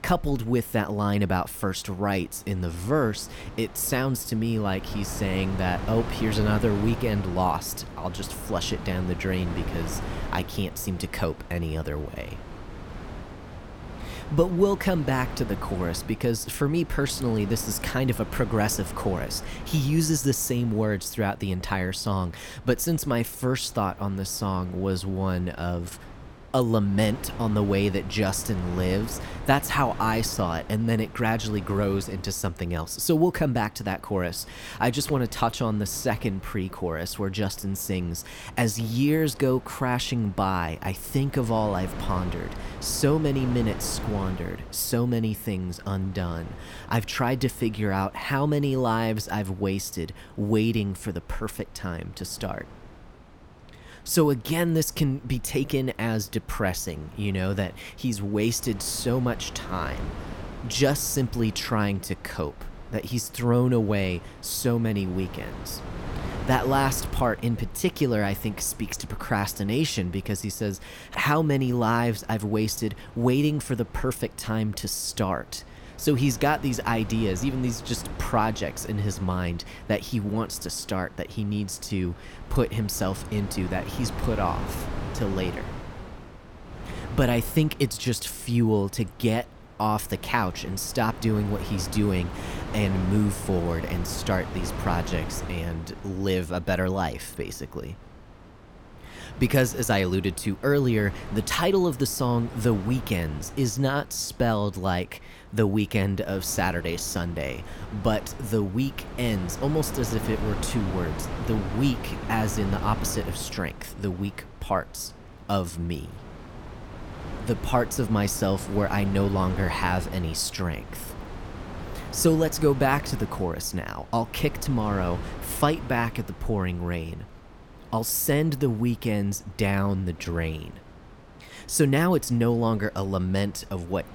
Coupled with that line about first rights in the verse, it sounds to me like he's saying that, oh, here's another weekend lost. I'll just flush it down the drain because I can't seem to cope any other way. But we'll come back to the chorus because for me personally, this is kind of a progressive chorus. He uses the same words throughout the entire song. But since my first thought on this song was one of. A lament on the way that Justin lives. That's how I saw it. And then it gradually grows into something else. So we'll come back to that chorus. I just want to touch on the second pre chorus where Justin sings As years go crashing by, I think of all I've pondered. So many minutes squandered, so many things undone. I've tried to figure out how many lives I've wasted waiting for the perfect time to start. So again, this can be taken as depressing, you know, that he's wasted so much time just simply trying to cope, that he's thrown away so many weekends. That last part in particular, I think speaks to procrastination because he says, How many lives I've wasted waiting for the perfect time to start. So he's got these ideas, even these just projects in his mind that he wants to start, that he needs to put himself into, that he's put off till later. But I think it's just fuel to get off the couch and stop doing what he's doing and move forward and start these projects and live a better life, basically. Because, as I alluded to earlier, the title of the song "The Weekends" is not spelled like "the weekend of Saturday Sunday," but "the week ends," almost as if it were two words. The week, as in the opposite of strength, the weak parts of me. The parts of myself where I no longer have any strength. So let's go back to the chorus now. I'll kick tomorrow. Fight back at the pouring rain. I'll send the weekends down the drain. So now it's no longer a lament of what